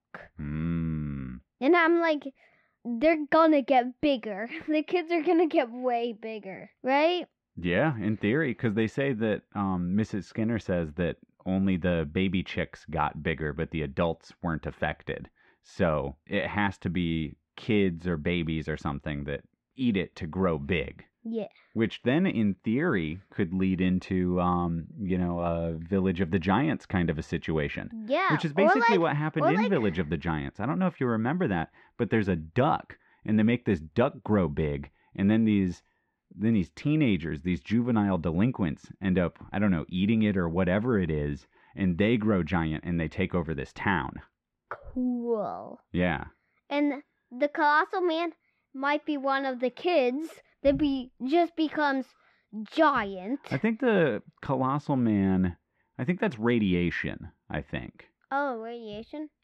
Mmm. And I'm like, they're gonna get bigger. The kids are gonna get way bigger, right? Yeah, in theory, because they say that um, Mrs. Skinner says that only the baby chicks got bigger, but the adults weren't affected. So it has to be kids or babies or something that eat it to grow big. Yeah, which then in theory could lead into um, you know a village of the giants kind of a situation. Yeah, which is basically like, what happened in like, Village of the Giants. I don't know if you remember that, but there's a duck, and they make this duck grow big, and then these then these teenagers, these juvenile delinquents, end up I don't know eating it or whatever it is, and they grow giant and they take over this town. Cool. Yeah. And the colossal man might be one of the kids that be just becomes giant I think the colossal man I think that's radiation I think Oh radiation